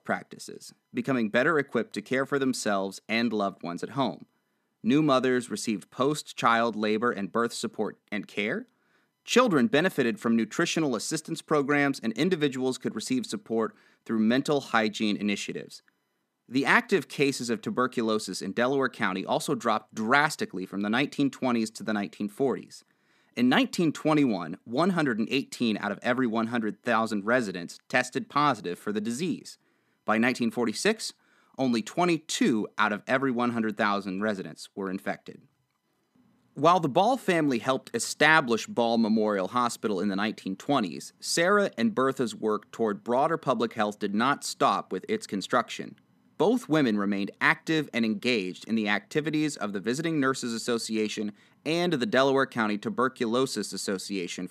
practices, becoming better equipped to care for themselves and loved ones at home. New mothers received post child labor and birth support and care. Children benefited from nutritional assistance programs and individuals could receive support through mental hygiene initiatives. The active cases of tuberculosis in Delaware County also dropped drastically from the 1920s to the 1940s. In 1921, 118 out of every 100,000 residents tested positive for the disease. By 1946, only 22 out of every 100,000 residents were infected. While the Ball family helped establish Ball Memorial Hospital in the 1920s, Sarah and Bertha's work toward broader public health did not stop with its construction. Both women remained active and engaged in the activities of the Visiting Nurses Association and the Delaware County Tuberculosis Association